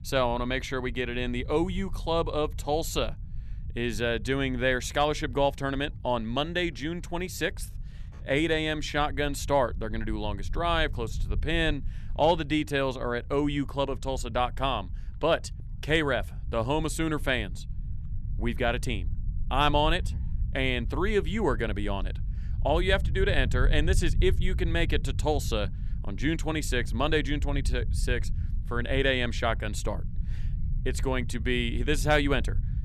so I want to make sure we get it in. The OU Club of Tulsa is uh, doing their scholarship golf tournament on Monday, June 26th, 8 a.m. shotgun start. They're going to do longest drive, closest to the pin. All the details are at oucluboftulsa.com. But Kref, the home of Sooner fans, we've got a team. I'm on it. Mm-hmm. And three of you are going to be on it. All you have to do to enter, and this is if you can make it to Tulsa on June 26, Monday, June 26th, for an 8 a.m. shotgun start. It's going to be. This is how you enter.